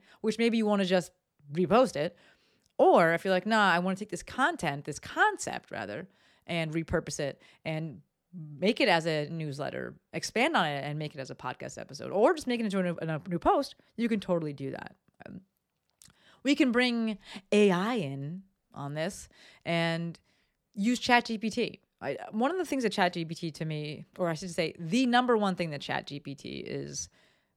Which maybe you want to just repost it. Or if you're like, nah, I want to take this content, this concept rather, and repurpose it and Make it as a newsletter, expand on it and make it as a podcast episode, or just make it into a new, a new post. You can totally do that. Um, we can bring AI in on this and use ChatGPT. I, one of the things that ChatGPT to me, or I should say, the number one thing that ChatGPT is